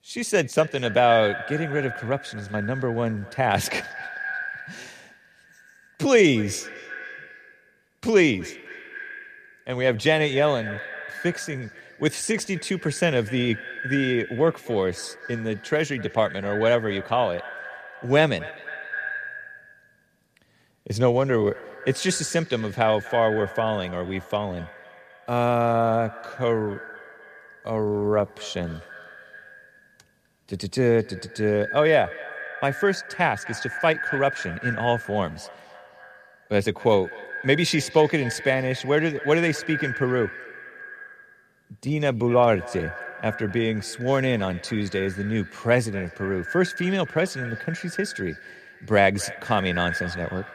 She said something about getting rid of corruption is my number one task. Please. Please. And we have Janet Yellen fixing with 62% of the, the workforce in the Treasury Department or whatever you call it, women. It's no wonder we're, it's just a symptom of how far we're falling or we've fallen. Uh, corruption. Oh, yeah. My first task is to fight corruption in all forms. As a quote. Maybe she spoke it in Spanish. What do, do they speak in Peru? Dina Bularte, after being sworn in on Tuesday as the new president of Peru. First female president in the country's history, brags Commie Nonsense Network.